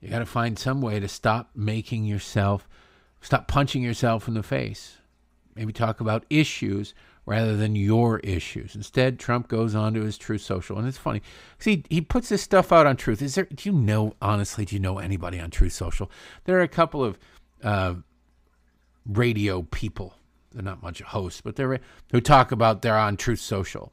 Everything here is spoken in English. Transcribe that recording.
you got to find some way to stop making yourself, stop punching yourself in the face. Maybe talk about issues rather than your issues. Instead, Trump goes on to his truth social. And it's funny. See, he, he puts this stuff out on truth. Is there, do you know, honestly, do you know anybody on truth social? There are a couple of uh, radio people. They're not much of hosts, but they're who talk about they're on Truth Social.